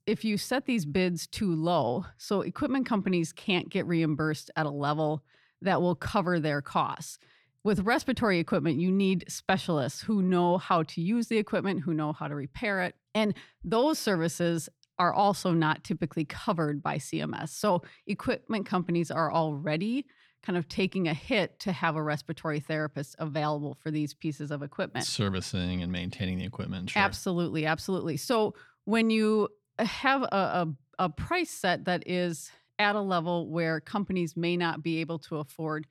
if you set these bids too low, so equipment companies can't get reimbursed at a level that will cover their costs. With respiratory equipment, you need specialists who know how to use the equipment, who know how to repair it, and those services. Are also not typically covered by CMS. So, equipment companies are already kind of taking a hit to have a respiratory therapist available for these pieces of equipment. Servicing and maintaining the equipment. Sure. Absolutely, absolutely. So, when you have a, a, a price set that is at a level where companies may not be able to afford